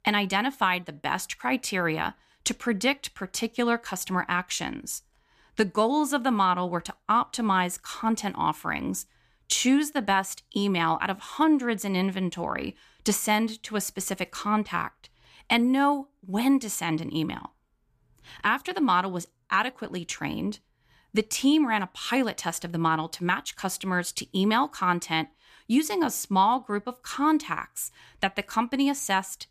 and identified the best criteria to predict particular customer actions. The goals of the model were to optimize content offerings, choose the best email out of hundreds in inventory to send to a specific contact, and know when to send an email. After the model was adequately trained, the team ran a pilot test of the model to match customers to email content using a small group of contacts that the company assessed